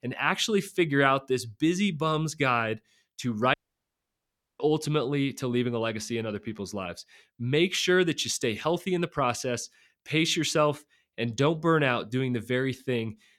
and actually figure out this busy bums guide to writing ultimately to leaving a legacy in other people's lives. Make sure that you stay healthy in the process, pace yourself, and don't burn out doing the very thing